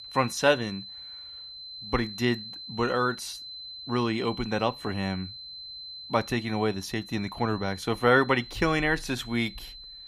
front seven. But he did, but Ertz really opened that up for him by taking away the safety and the cornerback. So for everybody killing Ertz this week,